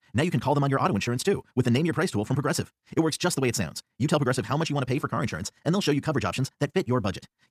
Now you can call them on your auto insurance too with the Name Your Price tool from Progressive. It works just the way it sounds. You tell Progressive how much you want to pay for car insurance, and they'll show you coverage options that fit your budget.